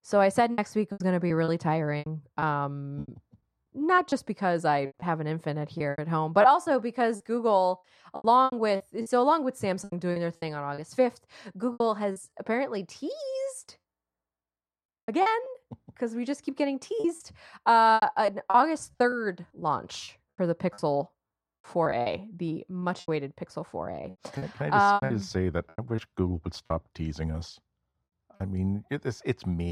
So I said next week was going to be really tiring, um, not just because I have an infant here at home, but also because Google, along with so along with Samsung, doing their thing on August fifth, Google has apparently teased again because we just keep getting teased uh, an August third launch for the Pixel. 4a the much-awaited Pixel 4a. Can I, can, I just, um, can I just say that I wish Google would stop teasing us. I mean, it's it's